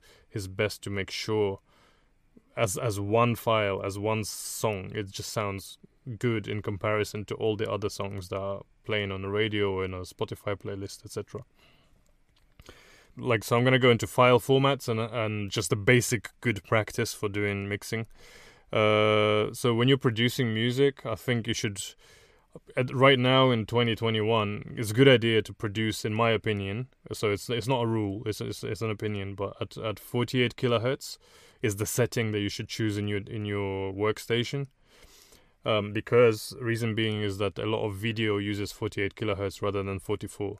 his best to make sure, as as one file, as one song, it just sounds. Good in comparison to all the other songs that are playing on the radio or in a Spotify playlist, etc. Like, so I'm going to go into file formats and, and just the basic good practice for doing mixing. Uh, so, when you're producing music, I think you should, at right now in 2021, it's a good idea to produce, in my opinion, so it's, it's not a rule, it's, it's, it's an opinion, but at, at 48 kilohertz is the setting that you should choose in your in your workstation. Um, because reason being is that a lot of video uses 48 kilohertz rather than 44